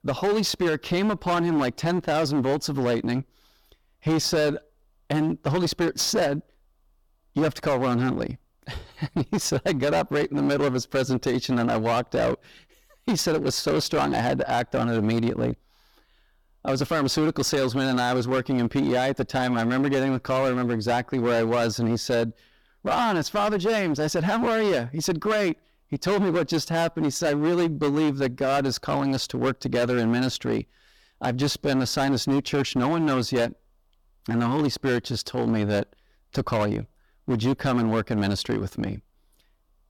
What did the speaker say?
the Holy Spirit came upon him like 10,000 volts of lightning. He said, and the Holy Spirit said, You have to call Ron Huntley. And he said, I got up right in the middle of his presentation and I walked out. He said, It was so strong, I had to act on it immediately i was a pharmaceutical salesman and i was working in pei at the time i remember getting the call i remember exactly where i was and he said ron it's father james i said how are you he said great he told me what just happened he said i really believe that god is calling us to work together in ministry i've just been assigned this new church no one knows yet and the holy spirit just told me that to call you would you come and work in ministry with me